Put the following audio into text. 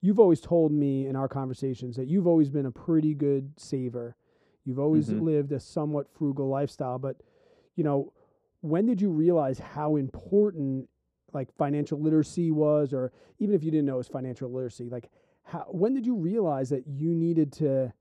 you've always told me in our conversations that you've always been a pretty good saver. You've always mm-hmm. lived a somewhat frugal lifestyle, but you know, when did you realize how important like financial literacy was or even if you didn't know it was financial literacy, like how, when did you realize that you needed to